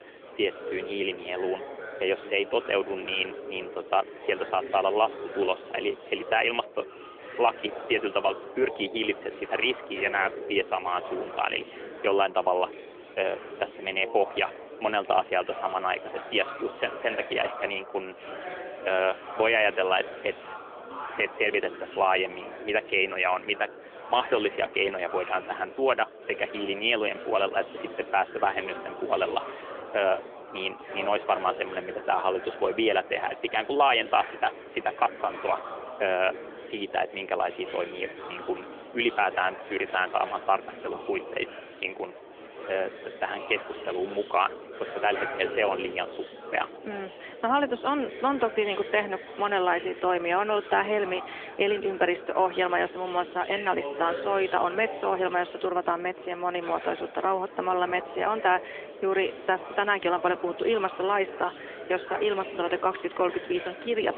tiettyyn hiilinieluun, ja jos se ei toteudu, niin, niin tuota, sieltä saattaa olla laskutulossa. Eli, eli tämä ilmastolaki tietyllä tavalla pyrkii hiilitse sitä riskiä, ja nämä vie samaan suuntaan. Eli jollain tavalla äh, tässä menee pohja monelta asialta samanaikaisesti, ja just sen, sen takia ehkä niin kuin, äh, voi ajatella, että et, se, että selvitettäisiin laajemmin, mitä keinoja on, mitä mahdollisia keinoja voidaan tähän tuoda sekä hiilinielujen puolella että sitten päästövähennysten puolella, ö, niin, niin olisi varmaan semmoinen, mitä tämä hallitus voi vielä tehdä, että ikään kuin laajentaa sitä, sitä katsantoa ö, siitä, että minkälaisia toimia niin ylipäätään pyritään saamaan tarkastelun puitteissa. Niin Tähän keskusteluun mukaan, koska tällä hetkellä se on liian suppea. Mm. No hallitus on, on toki niin tehnyt monenlaisia toimia. On ollut tämä helmi elinympäristöohjelma, jossa muun mm. muassa ennallistetaan soita, on metsäohjelma, jossa turvataan metsien monimuotoisuutta rauhoittamalla metsiä. On tämä juuri, tästä tänäänkin ollaan paljon puhuttu ilmastolaista, jossa ilmastotavoite 2035 on